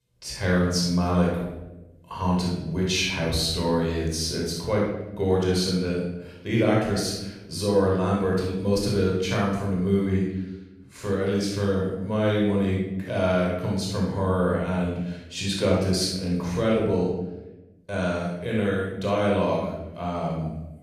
a Terrence terence malik haunted witch house story it's it's quite gorgeous and the lead actress zora lambert most of the charm from the movie for at least for my money uh comes from her and she's got this incredible uh inner dialogue um